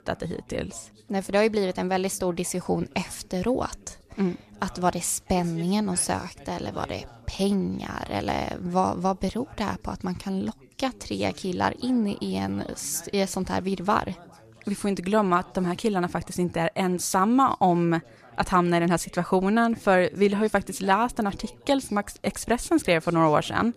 det hittills. Nej, för det har ju blivit en väldigt stor diskussion efteråt. Mm. Att var det spänningen de sökte, eller var det pengar? Eller vad, vad beror det här på, att man kan locka tre killar in i en i sånt här virvar? Vi får inte glömma att de här killarna faktiskt inte är ensamma om att hamna i den här situationen, för vi har ju faktiskt läst en artikel som Expressen skrev för några år sedan,